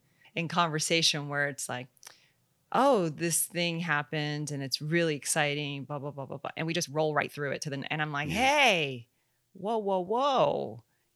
in conversation where it's like, oh, this thing happened and it's really exciting, blah, blah, blah, blah, blah. And we just roll right through it to the, and I'm like, yeah. hey. Whoa, whoa, whoa.